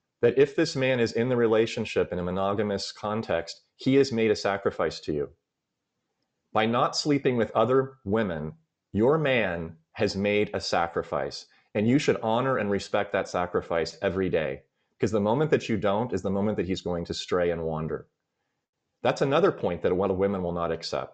that if this man is in the relationship in a monogamous context, he has made a sacrifice to you. By not sleeping with other women, your man has made a sacrifice, and you should honor and respect that sacrifice every day. Because the moment that you don't is the moment that he's going to stray and wander. That's another point that a lot of women will not accept,